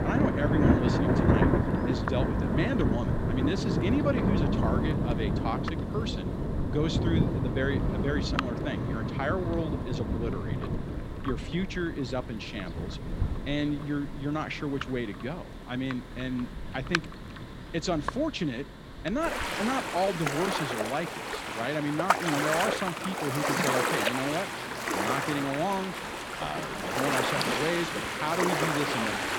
and i know everyone listening tonight has dealt with it man to woman i mean this is anybody who's a target of a toxic person goes through the very a very similar thing your entire world is obliterated your future is up in shambles, and you're you're not sure which way to go. I mean, and I think it's unfortunate, and not and not all divorces are like this, right? I mean, not you know there are some people who can say, okay, you know what, we're not getting along, uh, we're going our separate ways, but how do we do this in the